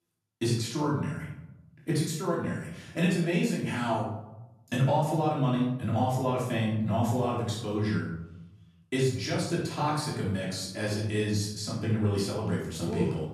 is extraordinary. It's extraordinary. And it's amazing how an awful lot of money, an awful lot of fame, an awful lot of exposure is just as toxic a mix as it is something to really celebrate for some Ooh. people.